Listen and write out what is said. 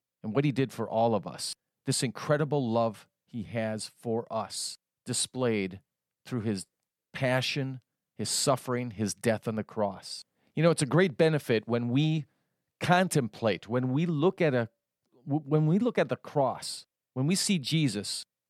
and what he did for all of us. This incredible love he has for us displayed through his passion, his suffering, his death on the cross. You know, it's a great benefit when we contemplate when we look at a when we look at the cross when we see Jesus